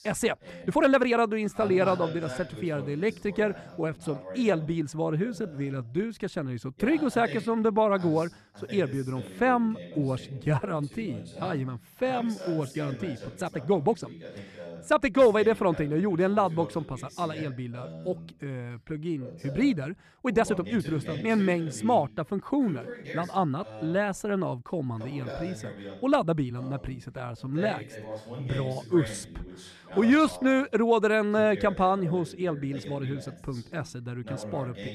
Du får den levererad och installerad av deras certifierade elektriker och eftersom elbilsvaruhuset vill att du ska känna dig så trygg och säker som det bara går så erbjuder de fem års garanti. Ja, man, fem års garanti på Zaptec Go-boxen. Saptec Go, vad är det för någonting Jo, det är en laddbox som passar alla elbilar och eh, plugin-hybrider och är dessutom utrustad med en mängd smarta funktioner. Bland annat läser den av kommande elpriser och laddar bilen när priset är som lägst. Bra USP! Och just nu råder en kampanj hos elbilsvaruhuset.se där du kan spara upp